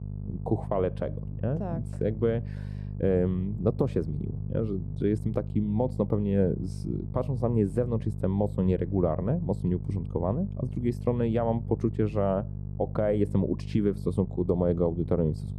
ku czego, nie? Tak. Więc jakby, no to się zmieniło, nie? Że, że jestem taki mocno pewnie, z, patrząc na mnie z zewnątrz jestem mocno nieregularny, mocno nieuporządkowany, a z drugiej strony ja mam poczucie, że okej, okay, jestem uczciwy w stosunku do mojego audytorium i w